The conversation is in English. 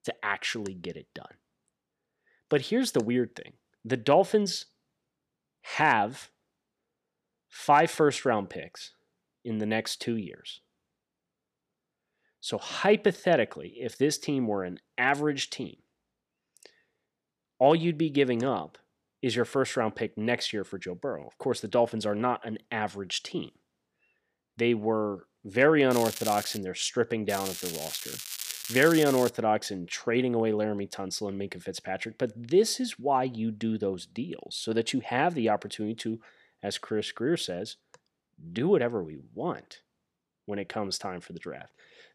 to actually get it done. But here's the weird thing the Dolphins have five first round picks in the next two years. So, hypothetically, if this team were an average team, all you'd be giving up is your first round pick next year for Joe Burrow. Of course, the Dolphins are not an average team. They were very unorthodox in their stripping down of the roster, very unorthodox in trading away Laramie Tunsell and Minka Fitzpatrick. But this is why you do those deals, so that you have the opportunity to, as Chris Greer says, do whatever we want when it comes time for the draft.